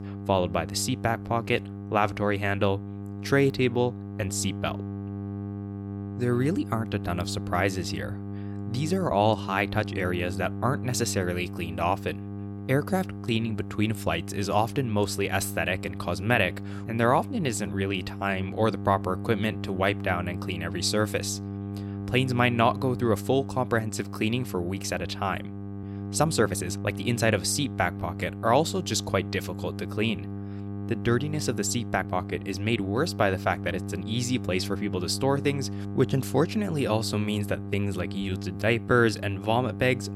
followed by the seatback pocket, lavatory handle, tray table, and seatbelt. There really aren't a ton of surprises here. These are all high touch areas that aren't necessarily cleaned often aircraft cleaning between flights is often mostly aesthetic and cosmetic, and there often isn't really time or the proper equipment to wipe down and clean every surface. planes might not go through a full comprehensive cleaning for weeks at a time. some surfaces, like the inside of a seat back pocket, are also just quite difficult to clean. the dirtiness of the seat back pocket is made worse by the fact that it's an easy place for people to store things, which unfortunately also means that things like used diapers and vomit bags